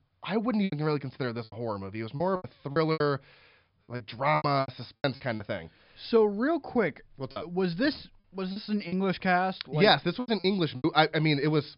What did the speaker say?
I wouldn't even really consider this a horror movie. It was more of a thriller, like drama, suspense kind of thing. So real quick, what's up? Was this was this an English cast? Like- yes, this was an English movie. I mean, it was.